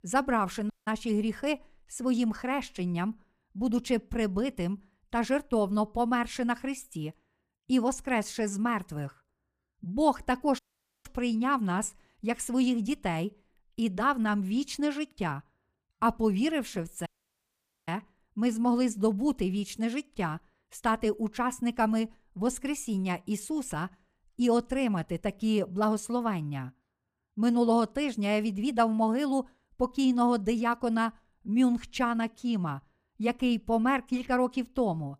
забравши наші гріхи своїм хрещенням, будучи прибитим та жертовно померши на Христі і воскресши з мертвих. Бог також прийняв нас як своїх дітей і дав нам вічне життя. А повіривши в це, ми змогли здобути вічне життя, стати учасниками. Воскресіння Ісуса, і отримати такі благословення. Минулого тижня я відвідав могилу покійного деякона Мюнхчана Кіма, який помер кілька років тому.